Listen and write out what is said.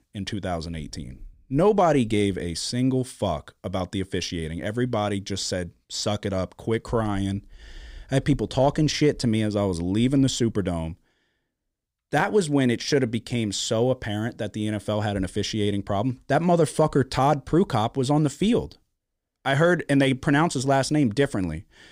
in 2018 Nobody gave a single fuck about the officiating. Everybody just said, suck it up, quit crying. I had people talking shit to me as I was leaving the Superdome. That was when it should have became so apparent that the NFL had an officiating problem. That motherfucker Todd Prukop was on the field. I heard, and they pronounce his last name differently.